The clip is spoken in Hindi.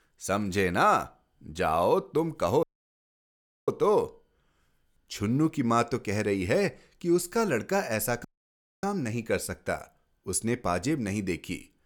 समझे ना जाओ तुम कहो तो छुन्नू की मां तो कह रही है कि उसका लड़का ऐसा काम नहीं कर सकता उसने पाजेब नहीं देखी